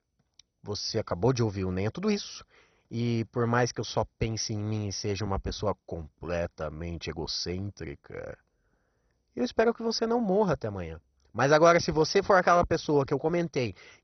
Você acabou de ouvir o nem tudo isso. E por mais que eu só pense em mim e seja uma pessoa completamente egocêntrica, eu espero que você não morra até amanhã. Mas agora, se você for aquela pessoa que eu comentei,